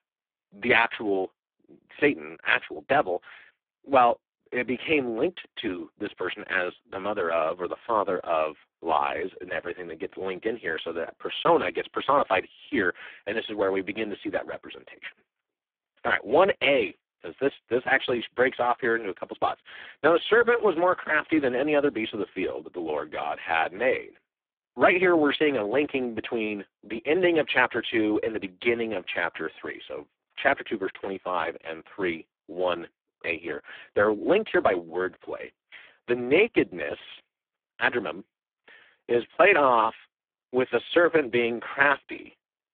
the actual satan actual devil well it became linked to this person as the mother of or the father of lies and everything that gets linked in here so that persona gets personified here and this is where we begin to see that representation all right 1a cuz this this actually breaks off here into a couple spots now the serpent was more crafty than any other beast of the field that the lord god had made Right here, we're seeing a linking between the ending of chapter two and the beginning of chapter three. So, chapter two, verse twenty-five, and three, one, a. Here, they're linked here by wordplay. The nakedness, adramum, is played off with the serpent being crafty,